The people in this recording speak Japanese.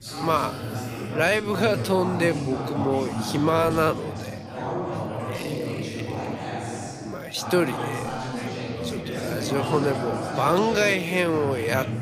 まあ、ライブが飛んで僕も暇なので、まあ一人で、ちょっとラジオ骨ボーン番外編をや